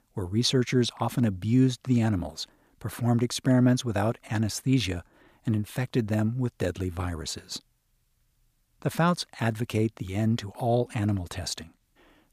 where researchers often abused the animals. Performed experiments without anesthesia and infected them with deadly viruses. The Fouts advocate the end to all animal testing.